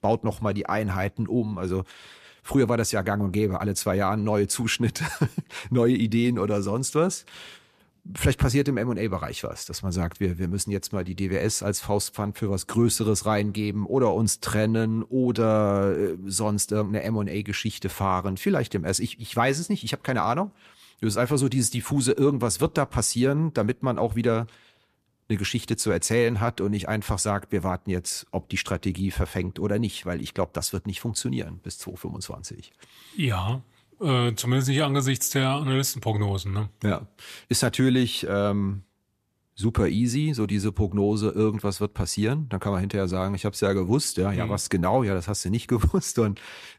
baut nochmal die Einheiten um. Also früher war das ja gang und gäbe, alle zwei Jahre neue Zuschnitte, neue Ideen oder sonst was. Vielleicht passiert im MA-Bereich was, dass man sagt, wir, wir müssen jetzt mal die DWS als Faustpfand für was Größeres reingeben oder uns trennen oder sonst irgendeine MA-Geschichte fahren. Vielleicht im S. Ich, ich weiß es nicht, ich habe keine Ahnung. Es ist einfach so dieses diffuse, irgendwas wird da passieren, damit man auch wieder eine Geschichte zu erzählen hat und nicht einfach sagt, wir warten jetzt, ob die Strategie verfängt oder nicht, weil ich glaube, das wird nicht funktionieren bis 2025. Ja. Äh, zumindest nicht angesichts der Analystenprognosen. Ne? Ja. Ist natürlich ähm, super easy, so diese Prognose, irgendwas wird passieren. Dann kann man hinterher sagen, ich habe es ja gewusst, ja, hm. ja, was genau, ja, das hast du nicht gewusst. Und